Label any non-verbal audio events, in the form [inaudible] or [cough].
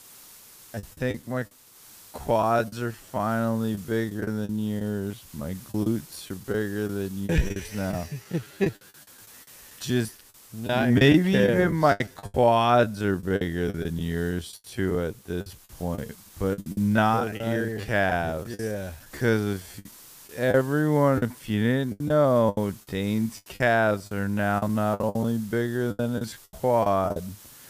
I think my quads are finally bigger than yours. My glutes are bigger than yours now. [laughs] Just not maybe even my quads are bigger than yours too at this point, but not, but not your, your calves. Yeah. Because if everyone, if you didn't know, Dane's calves are now not only bigger than his quad,